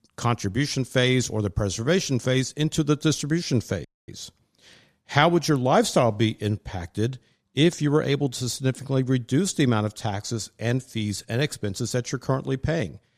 contribution phase or the preservation phase, into the distribution phase? How would your lifestyle be impacted if you were able to significantly reduce the amount of taxes and fees and expenses that you're currently paying?